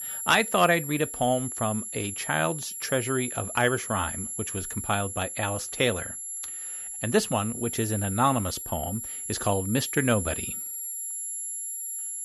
I thought I'd read a poem from A Child's Treasury of Irish Rhyme, which was compiled by Alice Taylor. And this one, which is an anonymous poem, is called Mr. Nobody.